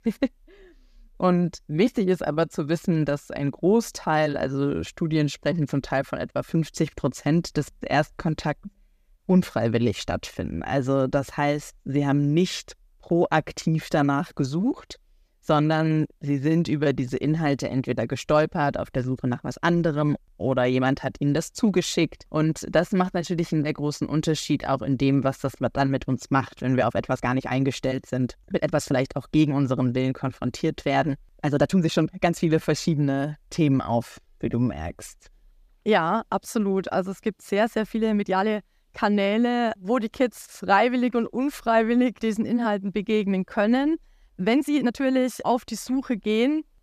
Und wichtig ist aber zu wissen, dass ein Großteil, also Studien sprechen zum Teil von etwa 50 Prozent des Erstkontakts unfreiwillig stattfinden. Also das heißt, sie haben nicht proaktiv danach gesucht sondern sie sind über diese Inhalte entweder gestolpert auf der Suche nach was anderem oder jemand hat ihnen das zugeschickt. Und das macht natürlich einen sehr großen Unterschied auch in dem, was das dann mit uns macht, wenn wir auf etwas gar nicht eingestellt sind, mit etwas vielleicht auch gegen unseren Willen konfrontiert werden. Also da tun sich schon ganz viele verschiedene Themen auf, wie du merkst. Ja, absolut. Also es gibt sehr, sehr viele mediale Kanäle, wo die Kids freiwillig und unfreiwillig diesen Inhalten begegnen können. Wenn Sie natürlich auf die Suche gehen,